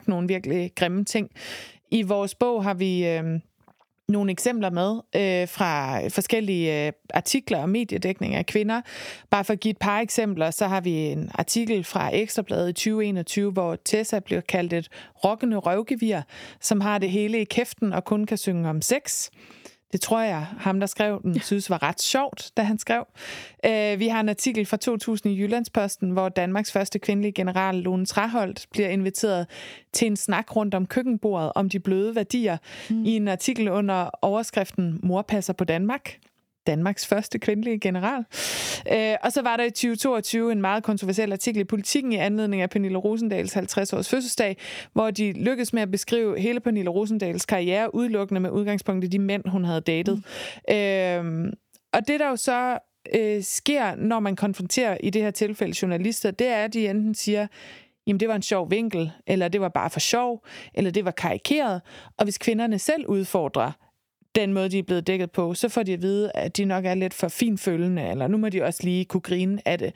nogle virkelig grimme ting. I vores bog har vi øh, nogle eksempler med øh, fra forskellige øh, artikler og mediedækning af kvinder. Bare for at give et par eksempler, så har vi en artikel fra Ekstrabladet i 2021, hvor Tessa bliver kaldt et rockende røvgevir, som har det hele i kæften og kun kan synge om sex. Det tror jeg, ham der skrev den, synes var ret sjovt, da han skrev. Vi har en artikel fra 2000 i Jyllandsposten, hvor Danmarks første kvindelige general, Lone Traholdt, bliver inviteret til en snak rundt om køkkenbordet, om de bløde værdier, mm. i en artikel under overskriften Mor passer på Danmark. Danmarks første kvindelige general. Mm. Og så var der i 2022 en meget kontroversiel artikel i Politiken i anledning af Pernille Rosendals 50-års fødselsdag, hvor de lykkedes med at beskrive hele Pernille Rosendals karriere, udelukkende med udgangspunkt i de mænd, hun havde datet. Mm. Øhm, og det der jo så sker, når man konfronterer i det her tilfælde journalister, det er, at de enten siger, jamen det var en sjov vinkel, eller det var bare for sjov, eller det var karikeret. Og hvis kvinderne selv udfordrer den måde, de er blevet dækket på, så får de at vide, at de nok er lidt for finfølgende, eller nu må de også lige kunne grine af det.